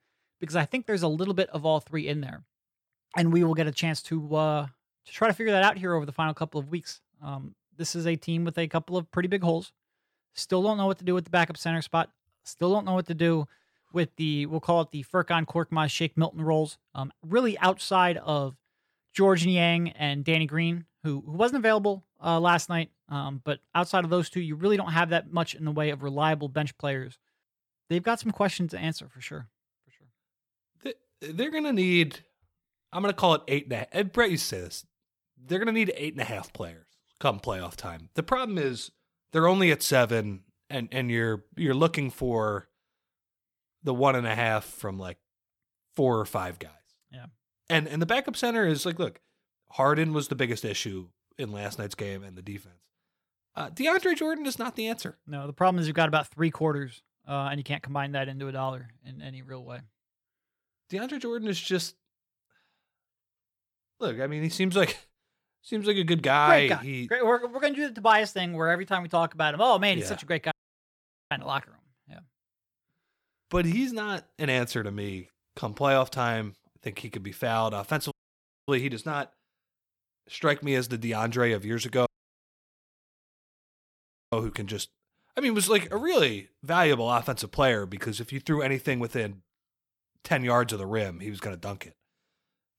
because I think there's a little bit of all three in there and we will get a chance to uh, to try to figure that out here over the final couple of weeks um, this is a team with a couple of pretty big holes still don't know what to do with the backup center spot still don't know what to do with the we'll call it the furcon Corkma shake Milton rolls um, really outside of George yang and Danny Green who who wasn't available. Uh, last night, um, but outside of those two, you really don't have that much in the way of reliable bench players. They've got some questions to answer for sure. For sure, they're going to need. I'm going to call it eight and a half. Ed Brett, you say this. They're going to need eight and a half players come playoff time. The problem is they're only at seven, and and you're you're looking for the one and a half from like four or five guys. Yeah, and and the backup center is like, look, Harden was the biggest issue in last night's game and the defense uh deandre jordan is not the answer no the problem is you've got about three quarters uh and you can't combine that into a dollar in any real way deandre jordan is just look i mean he seems like seems like a good guy great, guy. He... great. we're gonna do the tobias thing where every time we talk about him oh man he's yeah. such a great guy in the locker room yeah but he's not an answer to me come playoff time i think he could be fouled offensively he does not Strike me as the DeAndre of years ago who can just, I mean, was like a really valuable offensive player because if you threw anything within 10 yards of the rim, he was going to dunk it.